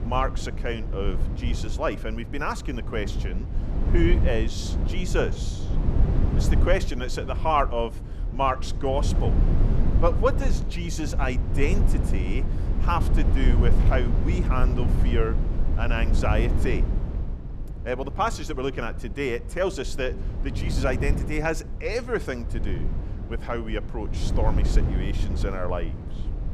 Mark's account of Jesus' life and we've been asking the question who is Jesus? It's the question that's at the heart of Mark's gospel. But what does Jesus' identity have to do with how we handle fear and anxiety? Well, the passage that we're looking at today, it tells us that, that Jesus' identity has everything to do with how we approach stormy situations in our lives.